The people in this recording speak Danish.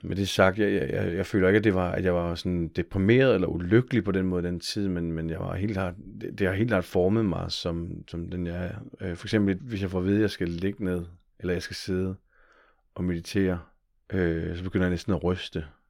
Men det sagt. Jeg, jeg, jeg, jeg føler ikke, at det var, at jeg var sådan deprimeret eller ulykkelig på den måde den tid. Men, men jeg var helt lart, det, det har helt klart formet mig som, som den jeg er. Øh, for eksempel hvis jeg får at vide, at jeg skal ligge ned eller jeg skal sidde og meditere, øh, så begynder jeg næsten at ryste.